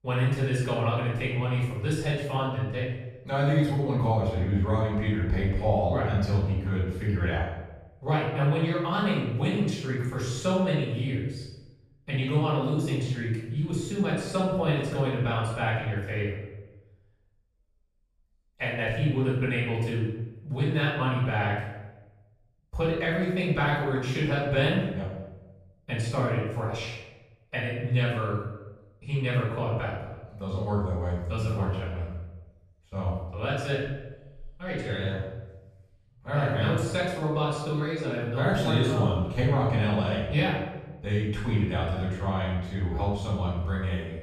went into this going, I'm going to take money from this hedge fund and take... No, I think it's what one caller said. He was robbing Peter to pay Paul right. until he could figure it out. Right. And when you're on a winning streak for so many years, and you go on a losing streak, you assume at some point it's going to bounce back in your favor. And that he would have been able to win that money back, put everything back where it should have been, yep. and started fresh. And it never, he never caught back up. Doesn't work that way. Doesn't work that way. So, so that's it. All right, Jerry. Yeah. All I right, man. No sex robot stories. I have no. There actually is hub. one. K Rock in L A. Yeah, they tweeted out that they're trying to help someone bring a